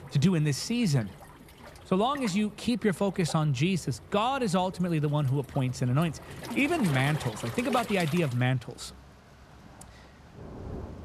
to do in this season, so long as you keep your focus on Jesus, God is ultimately the one who appoints and anoints. Even mantles, like think about the idea of mantles.